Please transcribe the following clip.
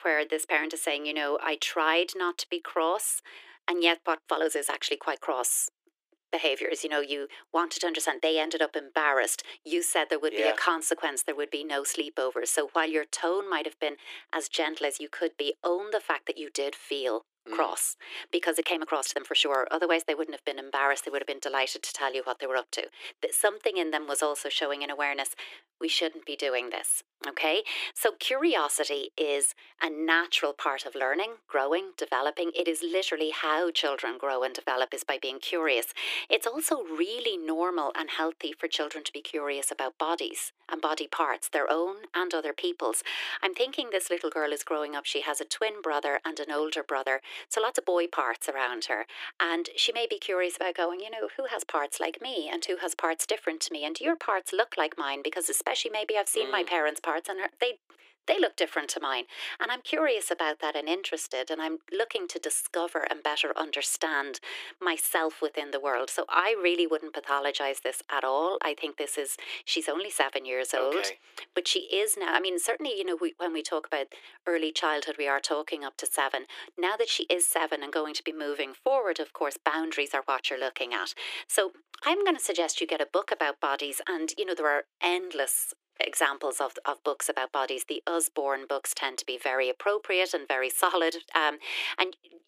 this parent is saying, "You know, I tried not to be cross, and yet what follows is actually quite cross." Behaviors, you know, you wanted to understand they ended up embarrassed. You said there would yeah. be a consequence, there would be no sleepovers. So while your tone might have been as gentle as you could be, own the fact that you did feel cross mm. because it came across to them for sure. Otherwise, they wouldn't have been embarrassed. They would have been delighted to tell you what they were up to. But something in them was also showing an awareness. We shouldn't be doing this. Okay? So curiosity is a natural part of learning, growing, developing. It is literally how children grow and develop is by being curious. It's also really normal and healthy for children to be curious about bodies and body parts, their own and other people's. I'm thinking this little girl is growing up, she has a twin brother and an older brother, so lots of boy parts around her. And she may be curious about going, you know, who has parts like me and who has parts different to me? And do your parts look like mine? Because especially maybe I've seen mm. my parents' parts and her, they they look different to mine, and I'm curious about that and interested, and I'm looking to discover and better understand myself within the world. So I really wouldn't pathologize this at all. I think this is she's only seven years okay. old, but she is now. I mean, certainly, you know, we, when we talk about early childhood, we are talking up to seven. Now that she is seven and going to be moving forward, of course, boundaries are what you're looking at. So. I'm going to suggest you get a book about bodies. And, you know, there are endless examples of, of books about bodies. The Usborn books tend to be very appropriate and very solid. Um, and